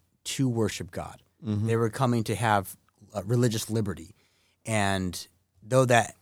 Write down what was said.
to worship God. Mm-hmm. They were coming to have a religious liberty. And though that